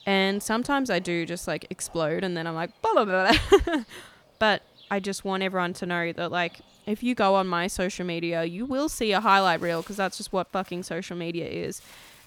And sometimes I do just like explode and then I'm like, blah, blah, blah. but I just want everyone to know that, like, if you go on my social media, you will see a highlight reel because that's just what fucking social media is.